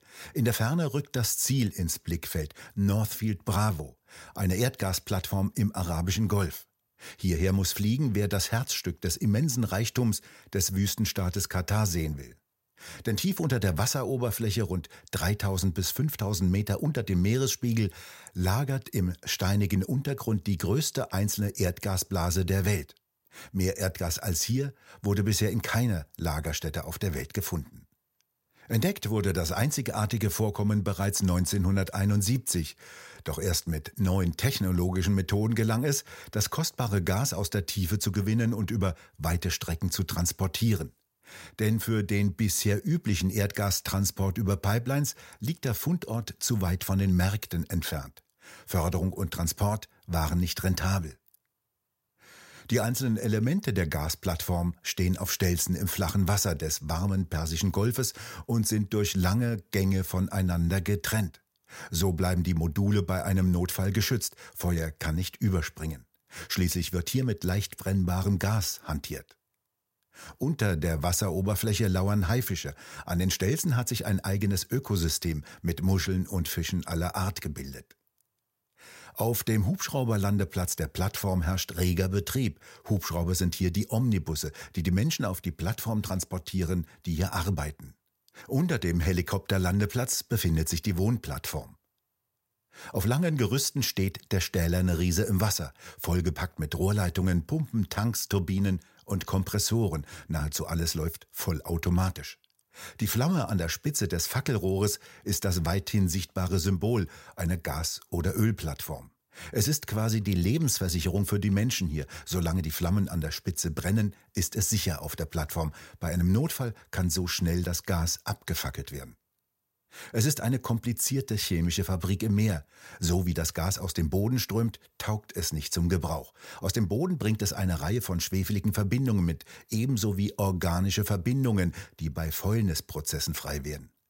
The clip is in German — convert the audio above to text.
In der Ferne rückt das Ziel ins Blickfeld. Northfield Bravo. Eine Erdgasplattform im arabischen Golf. Hierher muss fliegen, wer das Herzstück des immensen Reichtums des Wüstenstaates Katar sehen will. Denn tief unter der Wasseroberfläche, rund 3000 bis 5000 Meter unter dem Meeresspiegel, lagert im steinigen Untergrund die größte einzelne Erdgasblase der Welt. Mehr Erdgas als hier wurde bisher in keiner Lagerstätte auf der Welt gefunden. Entdeckt wurde das einzigartige Vorkommen bereits 1971. Doch erst mit neuen technologischen Methoden gelang es, das kostbare Gas aus der Tiefe zu gewinnen und über weite Strecken zu transportieren. Denn für den bisher üblichen Erdgastransport über Pipelines liegt der Fundort zu weit von den Märkten entfernt. Förderung und Transport waren nicht rentabel. Die einzelnen Elemente der Gasplattform stehen auf Stelzen im flachen Wasser des warmen Persischen Golfes und sind durch lange Gänge voneinander getrennt. So bleiben die Module bei einem Notfall geschützt, Feuer kann nicht überspringen. Schließlich wird hier mit leicht brennbarem Gas hantiert. Unter der Wasseroberfläche lauern Haifische, an den Stelzen hat sich ein eigenes Ökosystem mit Muscheln und Fischen aller Art gebildet. Auf dem Hubschrauberlandeplatz der Plattform herrscht reger Betrieb. Hubschrauber sind hier die Omnibusse, die die Menschen auf die Plattform transportieren, die hier arbeiten. Unter dem Helikopterlandeplatz befindet sich die Wohnplattform. Auf langen Gerüsten steht der stählerne Riese im Wasser, vollgepackt mit Rohrleitungen, Pumpen, Tanks, Turbinen und Kompressoren. Nahezu alles läuft vollautomatisch. Die Flamme an der Spitze des Fackelrohres ist das weithin sichtbare Symbol, eine Gas oder Ölplattform. Es ist quasi die Lebensversicherung für die Menschen hier solange die Flammen an der Spitze brennen, ist es sicher auf der Plattform. Bei einem Notfall kann so schnell das Gas abgefackelt werden. Es ist eine komplizierte chemische Fabrik im Meer. So wie das Gas aus dem Boden strömt, taugt es nicht zum Gebrauch. Aus dem Boden bringt es eine Reihe von schwefeligen Verbindungen mit, ebenso wie organische Verbindungen, die bei Fäulnisprozessen frei werden.